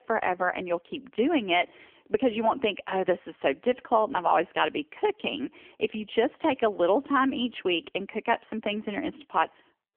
forever and you'll keep doing it because you won't think oh this is so difficult and i've always got to be cooking if you just take a little time each week and cook up some things in your instant pot